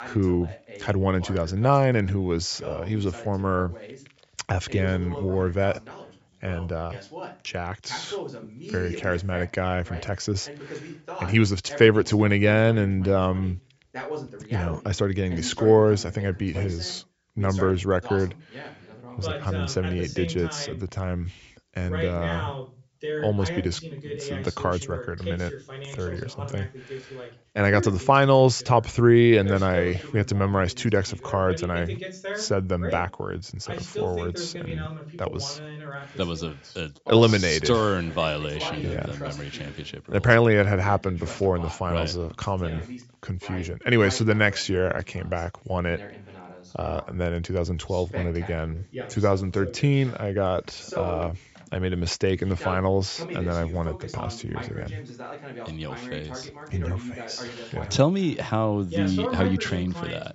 who had won in 2009 and who was uh, he was a former afghan war vet and uh, Jacked very charismatic guy from texas and he was the favorite to win again and um, you know i started getting these scores i think i beat his numbers record it was like 178 digits at the time and uh, almost beat his, the cards record a minute 30 or something and i got to the finals top three and then i we had to memorize two decks of cards and i said them backwards instead of forwards and that was That was a a eliminated stern violation of the memory championship. Apparently, it had happened before in the finals. A common confusion. Anyway, so the next year I came back, won it, uh, and then in 2012 won it again. 2013 I got uh, I made a mistake in the finals, and then I've won it the past two years again. In your face. In your face. Yeah. Tell me how the how you train for that.